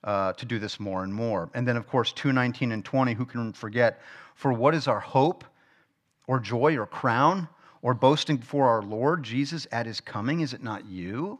Uh, to do this more and more and then of course 219 and 20 who can forget for what is our hope or joy or crown or boasting before our lord jesus at his coming is it not you